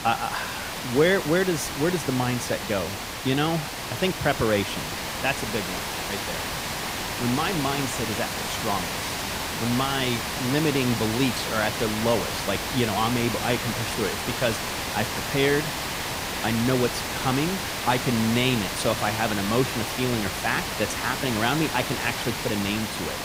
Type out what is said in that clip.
where, where, does, where does the mindset go? You know, I think preparation, that's a big one right there. When my mindset is at the strongest, when my limiting beliefs are at the lowest, like, you know, I'm able, I can push through it. It's because I've prepared, I know what's coming. I can name it. So if I have an emotion, a feeling, or fact that's happening around me, I can actually put a name to it.